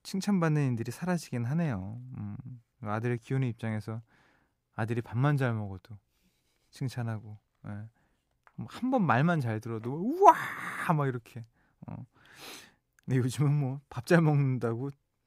칭찬받는 인들이 사라지긴 하네요. 음, 아들의 기운의 입장에서 아들이 밥만 잘 먹어도 칭찬하고 예. 한번 말만 잘 들어도 우와! 막 이렇게 어. 근데 요즘은 뭐밥잘 먹는다고